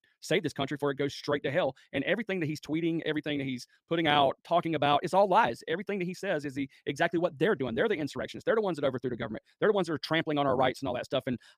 save this country before it goes straight to hell. And everything that he's tweeting, everything that he's putting out talking about it's all lies everything that he says is the exactly what they're doing they're the insurrectionists they're the ones that overthrew the government they're the ones that are trampling on our rights and all that stuff and